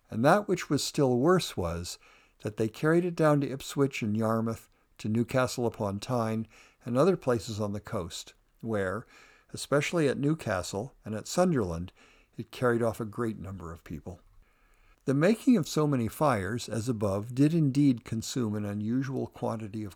And that which was still worse was, that they carried it down to Ipswich and Yarmouth, to Newcastle upon Tyne, and other places on the coast, where, especially at Newcastle and at Sunderland, it carried off a great number of people. The making of so many fires, as above, did indeed consume an unusual quantity of